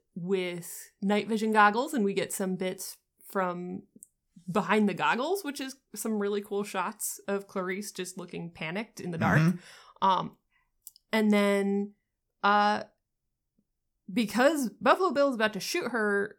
with night vision goggles and we get some bits from Behind the goggles, which is some really cool shots of Clarice just looking panicked in the dark. Mm-hmm. Um, and then, uh, because Buffalo Bill is about to shoot her,